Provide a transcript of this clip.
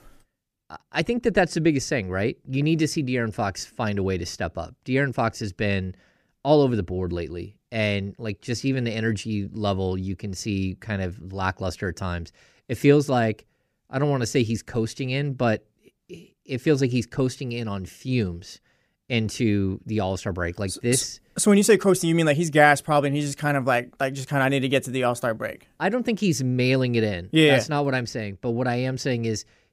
I think that that's the biggest thing, right? You need to see De'Aaron Fox find a way to step up. De'Aaron Fox has been all over the board lately. And, like, just even the energy level, you can see kind of lackluster at times. It feels like, I don't want to say he's coasting in, but it feels like he's coasting in on fumes into the all-star break. Like so, this. So when you say coasting, you mean like he's gassed probably and he's just kind of like like just kind of I need to get to the all-star break. I don't think he's mailing it in. Yeah. That's yeah. not what I'm saying. But what I am saying is